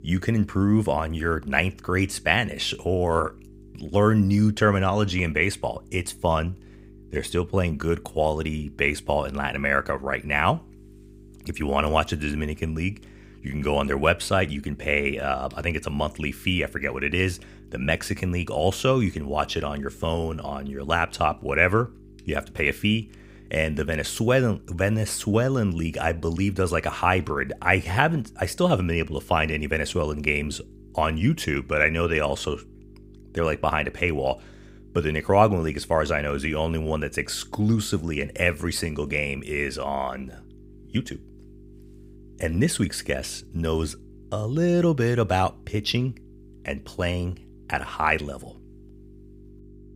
you can improve on your ninth grade spanish or learn new terminology in baseball it's fun they're still playing good quality baseball in latin america right now if you want to watch the dominican league you can go on their website you can pay uh, i think it's a monthly fee i forget what it is the mexican league also you can watch it on your phone on your laptop whatever you have to pay a fee and the venezuelan venezuelan league i believe does like a hybrid i haven't i still haven't been able to find any venezuelan games on youtube but i know they also they're like behind a paywall but the nicaraguan league as far as i know is the only one that's exclusively in every single game is on youtube and this week's guest knows a little bit about pitching and playing at a high level